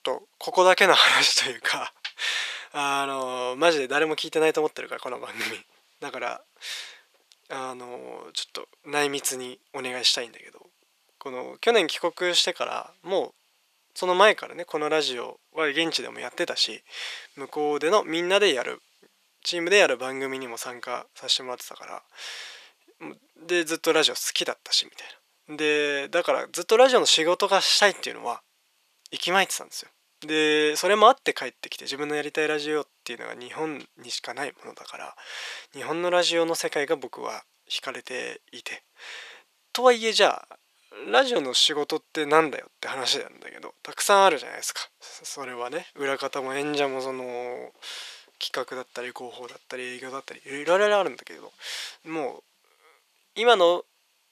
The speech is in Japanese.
とここだけの話というか あのーマジで誰も聞いてないと思ってるからこの番組 だからあのちょっと内密にお願いしたいんだけどこの去年帰国してからもうその前からねこのラジオは現地でもやってたし向こうでのみんなでやるチームでやる番組にも参加させてもらってたから。でずっとラジオ好きだったしみたいな。でだからずっとラジオの仕事がしたいっていうのは行きまいてたんですよ。でそれもあって帰ってきて自分のやりたいラジオっていうのが日本にしかないものだから日本のラジオの世界が僕は惹かれていて。とはいえじゃあラジオの仕事ってなんだよって話なんだけどたくさんあるじゃないですかそれはね裏方も演者もその企画だったり広報だったり営業だったりいろいろあるんだけどもう。今の